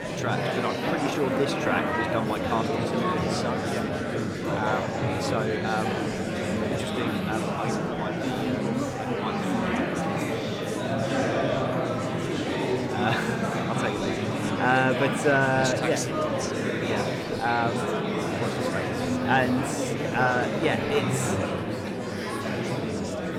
the tracks, but I'm pretty sure this track was done by Carsten Tilker, his son. Yeah. Um, so um, interesting. Um, I might be uh, I I might have some news about Carsten Tilker, but I probably shouldn't share it just yet. But anyway, uh, I'll tell you later. Uh, but uh That's yeah. secrets. Yeah. Um, watch this space. And uh, yeah, it's